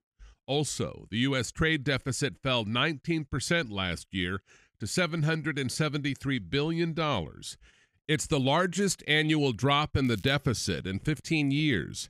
Also, the U.S. trade deficit fell 19% last year to $773 billion. It's the largest annual drop in the deficit in 15 years